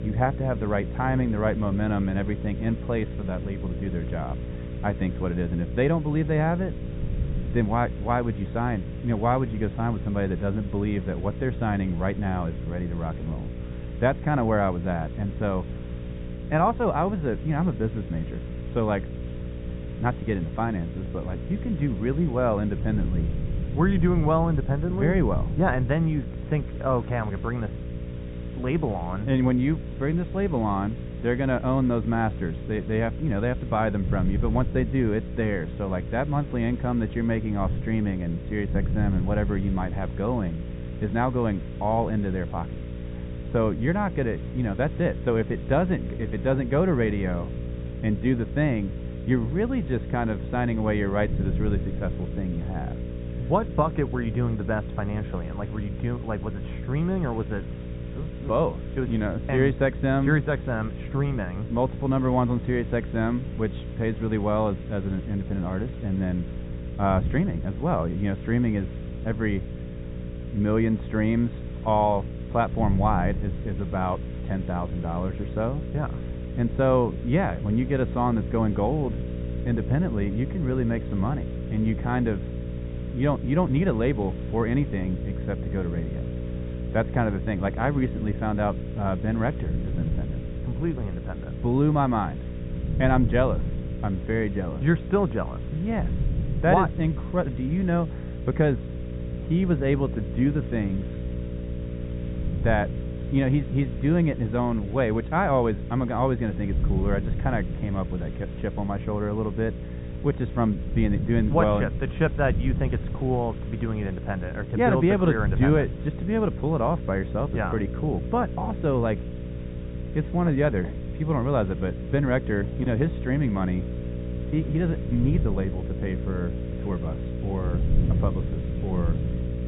you have to have the right timing, the right momentum, and everything in place for that label to do their job, I think is what it is. And if they don't believe they have it, then why why would you sign you know why would you go sign with somebody that doesn't believe that what they're signing right now is ready to rock and roll that's kind of where I was at and so and also I was a you know I'm a business major so like not to get into finances but like you can do really well independently were you doing well independently very well yeah and then you think oh, okay I'm going to bring this label on and when you bring this label on they're going to own those masters. They, they have to, you know, they have to buy them from you. But once they do, it's theirs. So like that monthly income that you're making off streaming and Sirius XM and whatever you might have going is now going all into their pocket. So you're not going to, you know, that's it. So if it doesn't, if it doesn't go to radio and do the thing, you're really just kind of signing away your rights to this really successful thing you have. What bucket were you doing the best financially? And like, were you doing like, was it streaming or was it? It was both. It was you know Sirius XM Series XM streaming. Multiple number ones on Sirius XM, which pays really well as, as an independent artist, and then uh, streaming as well. You know, streaming is every million streams, all platform wide, is is about ten thousand dollars or so. Yeah. And so yeah, when you get a song that's going gold independently, you can really make some money. And you kind of you don't you don't need a label for anything except to go to radio that's kind of the thing like i recently found out uh, ben rector is independent completely independent blew my mind and i'm jealous i'm very jealous you're still jealous yes that Why? is incredible do you know because he was able to do the things that you know he's he's doing it in his own way which i always i'm always going to think it's cooler i just kind of came up with that chip on my shoulder a little bit which is from being doing what well chip in, the chip that you think it's cool to be doing it independent or to, yeah, build to be able career to do it just to be able to pull it off by yourself is yeah. pretty cool but also like it's one or the other people don't realize it but Ben Rector you know his streaming money he, he doesn't need the label to pay for a tour bus or a publicist or